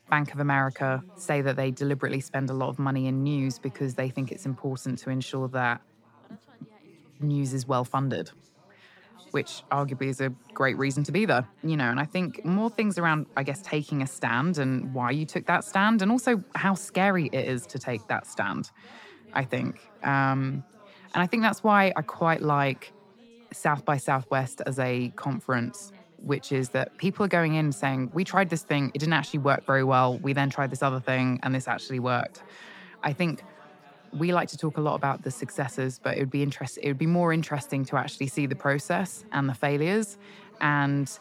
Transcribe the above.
Bank of America say that they deliberately spend a lot of money in news because they think it's important to ensure that news is well funded, which arguably is a great reason to be there. You know, and I think more things around, I guess, taking a stand and why you took that stand and also how scary it is to take that stand, I think. Um, and I think that's why I quite like South by Southwest as a conference which is that people are going in saying we tried this thing it didn't actually work very well we then tried this other thing and this actually worked i think we like to talk a lot about the successes but it would be interesting it would be more interesting to actually see the process and the failures and